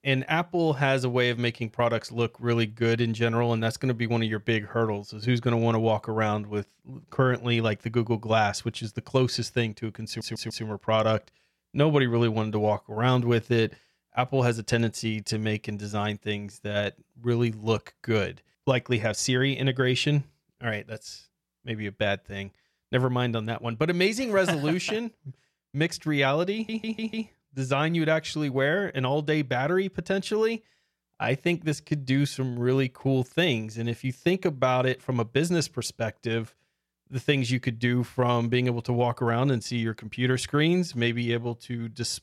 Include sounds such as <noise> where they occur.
and Apple has a way of making products look really good in general. And that's going to be one of your big hurdles. Is who's going to want to walk around with currently like the Google Glass, which is the closest thing to a consumer product? Nobody really wanted to walk around with it. Apple has a tendency to make and design things that really look good, likely have Siri integration. All right, that's maybe a bad thing. Never mind on that one. But amazing resolution, <laughs> mixed reality design you'd actually wear, an all-day battery potentially. I think this could do some really cool things. And if you think about it from a business perspective, the things you could do from being able to walk around and see your computer screens, maybe able to